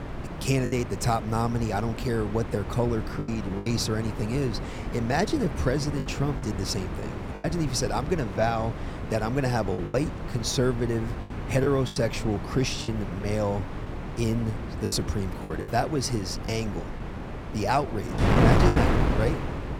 Candidate, the top nominee. I don't care what their color, creed, race, or anything is. Imagine if President Trump did the same thing. Imagine if he said, "I'm going to vow that I'm going to have a white, conservative, heterosexual, Christian male in the Supreme Court." If that was his angle, the outrage. Imagine that, right?